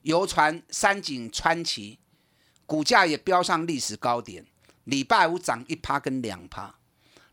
游船三井川崎股价也飙上历史高点，礼拜五涨一趴跟两趴